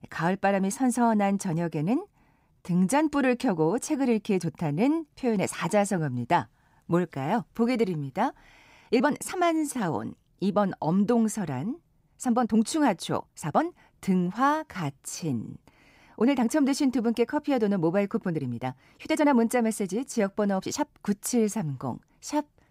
가을바람이 선선한 저녁에는 등잔불을 켜고 책을 읽기에 좋다는 표현의 사자성어입니다. 뭘까요? 보게 드립니다. 1번 사만사온 2번 엄동설한 3번 동충하초, 4번 등화가친. 오늘 당첨되신 두 분께 커피와 도는 모바일 쿠폰드립니다. 휴대전화 문자메시지 지역번호 없이 샵 9730, 샵.